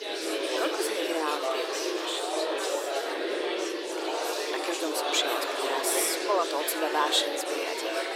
Koľko z nich reálne využívaš? Mm, na každom som šiel aspoň raz. Bola to odcova vášeň zbierať ich.